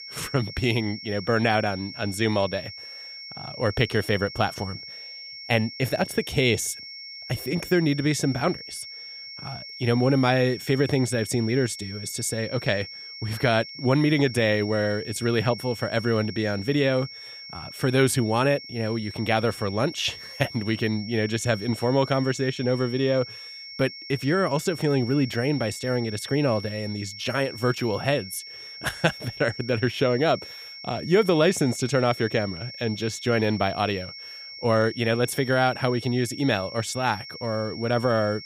from being, you know, burned out on on Zoom all day uh, or pick your favorite platform. And if that's the case, I think there need to be some boundaries. Uh, you know one of my favorite things that i've seen leaders do is to say okay we've got one meeting a day where it's really helpful for everyone to be on video uh, for those who want it you know you can gather for lunch and we can you know just have informal conversation over video but if you're also feeling really drained by staring at a screen all day and these giant virtual heads that are that are showing up uh, you have the license to turn off your camera and just join in by audio or you know let's figure out how we can use email or slack or whatever our